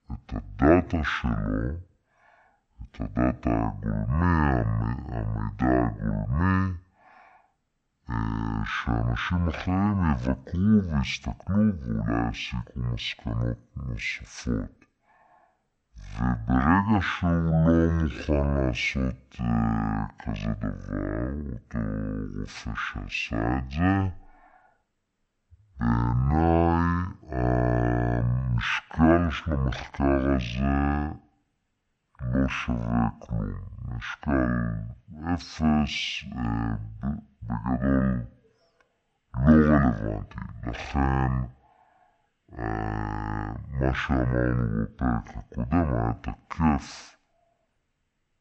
את, את הדאטה שלו, את הדאטה הגולמי, המ, המידע הגולמי, uh, שאנשים אחרים יבקרו ויסתכלו ואולי יסיקו מסקנות נוספות. וברגע שהוא לא מוכן לעשות uh, כזה דבר, אותו רופא שעשה את זה, בעיניי המשקל של המחקר הזה לא שווה כלום, משקל אפס, אה, בגדול לא רלוונטי, לכן אה, מה שאמרנו בפרק הקודם היה תקף